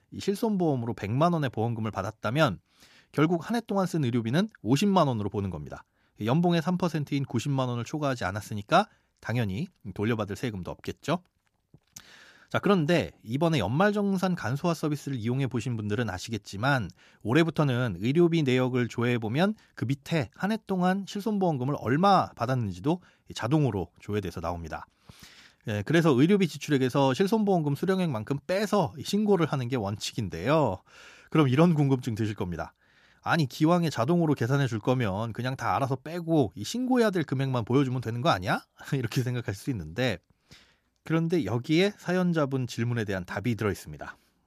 실손보험으로 100만원의 보험금을 받았다면 결국 한해 동안 쓴 의료비는 50만원으로 보는 겁니다. 연봉의 3%인 90만원을 초과하지 않았으니까 당연히 돌려받을 세금도 없겠죠? 자, 그런데 이번에 연말정산 간소화 서비스를 이용해 보신 분들은 아시겠지만 올해부터는 의료비 내역을 조회해 보면 그 밑에 한해 동안 실손보험금을 얼마 받았는지도 자동으로 조회돼서 나옵니다. 그래서 의료비 지출액에서 실손보험금 수령액만큼 빼서 신고를 하는 게 원칙인데요. 그럼 이런 궁금증 드실 겁니다. 아니 기왕에 자동으로 계산해 줄 거면 그냥 다 알아서 빼고 이 신고해야 될 금액만 보여주면 되는 거 아니야 이렇게 생각할 수 있는데 그런데 여기에 사연자분 질문에 대한 답이 들어 있습니다 음,